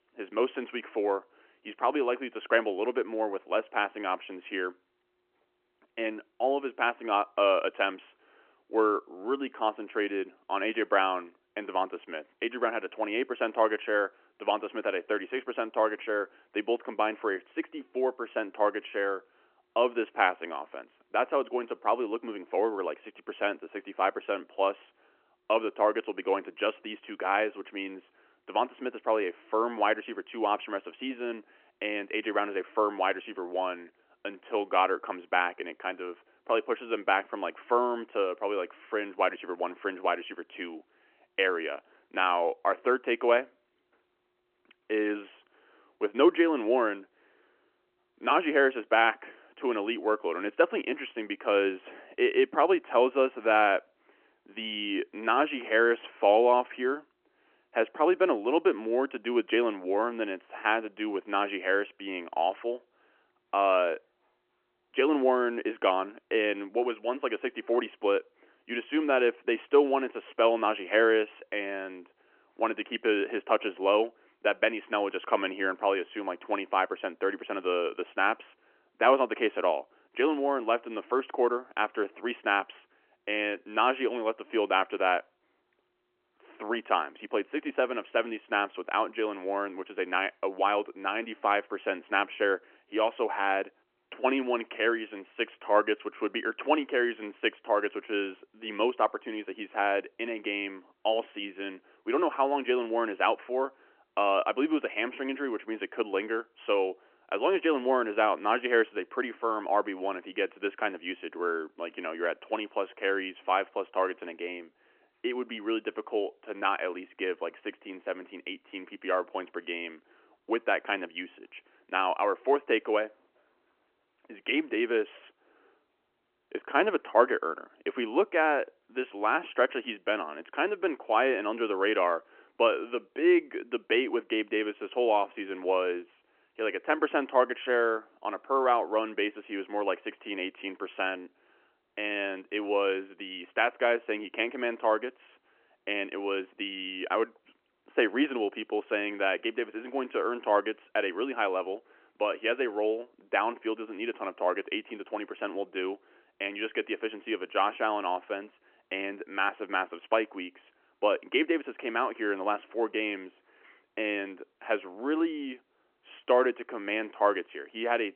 his most since week four. He's probably likely to scramble a little bit more with less passing options here. And all of his passing uh, attempts were really concentrated on AJ Brown and Devonta Smith. AJ Brown had a 28% target share. Devonta Smith had a 36% target share. They both combined for a 64% target share of this passing offense. That's how it's going to probably look moving forward. We're like 60% to 65% plus. Of the targets will be going to just these two guys, which means Devonta Smith is probably a firm wide receiver two option rest of season, and AJ Brown is a firm wide receiver one until Goddard comes back, and it kind of probably pushes them back from like firm to probably like fringe wide receiver one, fringe wide receiver two area. Now our third takeaway is with no Jalen Warren, Najee Harris is back to an elite workload, and it's definitely interesting because it, it probably tells us that. The Najee Harris fall-off here has probably been a little bit more to do with Jalen Warren than it's had to do with Najee Harris being awful. Uh, Jalen Warren is gone. In what was once like a 60-40 split, you'd assume that if they still wanted to spell Najee Harris and wanted to keep his touches low, that Benny Snell would just come in here and probably assume like 25%, 30% of the, the snaps. That was not the case at all. Jalen Warren left in the first quarter after three snaps. And Najee only left the field after that three times. He played 67 of 70 snaps without Jalen Warren, which is a, ni- a wild 95% snap share. He also had 21 carries and six targets, which would be, or 20 carries and six targets, which is the most opportunities that he's had in a game all season. We don't know how long Jalen Warren is out for. Uh, I believe it was a hamstring injury, which means it could linger. So. As long as Jalen Warren is out, Najee Harris is a pretty firm RB1 if he gets this kind of usage where like, you know, you're at 20 plus carries, 5 plus targets in a game. It would be really difficult to not at least give like 16, 17, 18 PPR points per game with that kind of usage. Now, our fourth takeaway is Gabe Davis is kind of a target earner. If we look at this last stretch that he's been on, it's kind of been quiet and under the radar, but the big debate with Gabe Davis this whole offseason was he had like a 10% target share on a per route run basis he was more like 16 18% and it was the stats guys saying he can't command targets and it was the I would say reasonable people saying that Gabe Davis isn't going to earn targets at a really high level but he has a role downfield doesn't need a ton of targets 18 to 20% will do and you just get the efficiency of a Josh Allen offense and massive massive spike weeks but Gabe Davis has came out here in the last four games and has really started to command targets here. He had a